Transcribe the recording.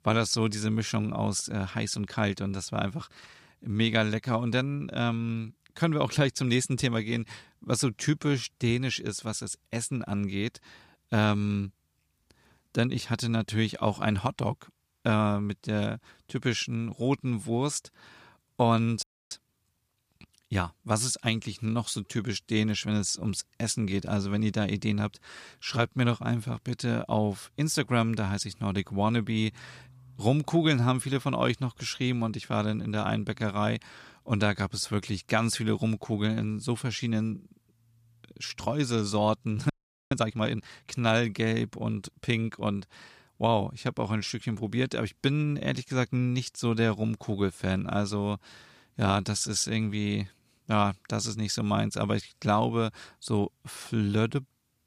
war das so, diese Mischung aus äh, heiß und kalt. Und das war einfach mega lecker. Und dann ähm, können wir auch gleich zum nächsten Thema gehen, was so typisch dänisch ist, was das Essen angeht. Ähm, denn ich hatte natürlich auch ein Hotdog. Mit der typischen roten Wurst. Und ja, was ist eigentlich noch so typisch dänisch, wenn es ums Essen geht? Also, wenn ihr da Ideen habt, schreibt mir doch einfach bitte auf Instagram, da heiße ich Nordic Wannabe. Rumkugeln haben viele von euch noch geschrieben und ich war dann in der Einbäckerei und da gab es wirklich ganz viele Rumkugeln in so verschiedenen Streuselsorten, sage ich mal, in Knallgelb und Pink und Wow, ich habe auch ein Stückchen probiert, aber ich bin ehrlich gesagt nicht so der Rumkugelfan. Also ja, das ist irgendwie ja, das ist nicht so meins. Aber ich glaube, so